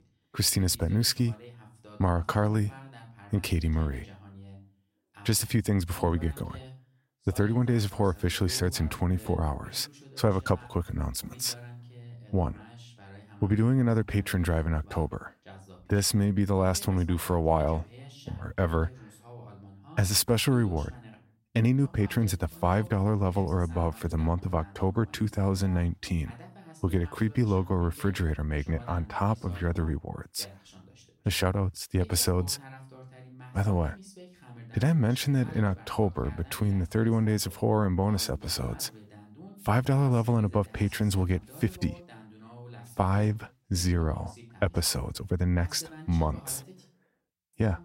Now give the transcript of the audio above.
Christina spanuski Mara Carly, and Katie Marie. Just a few things before we get going. The 31 days of horror officially starts in 24 hours, so I have a couple quick announcements. One, we'll be doing another patron drive in October. This may be the last one we do for a while or ever as a special reward. Any new patrons at the $5 level or above for the month of October 2019 will get a creepy logo refrigerator magnet on top of your other rewards. The shoutouts, the episodes. By the way, did I mention that in October, between the 31 days of horror and bonus episodes, $5 level and above patrons will get 50, five zero episodes over the next month? Yeah,